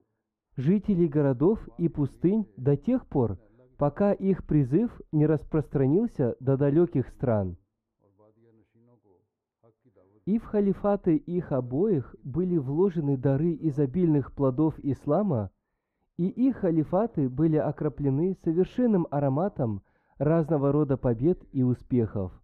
жителей городов и пустынь до тех пор, пока их призыв не распространился до далеких стран. И в халифаты их обоих были вложены дары изобильных плодов ислама, и их халифаты были окроплены совершенным ароматом разного рода побед и успехов.